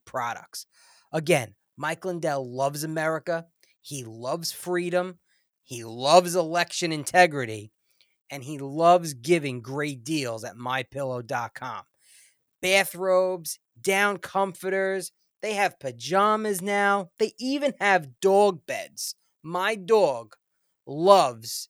products. Again, Mike Lindell loves America. He loves freedom. He loves election integrity. And he loves giving great deals at mypillow.com. Bathrobes, down comforters. They have pajamas now. They even have dog beds. My dog loves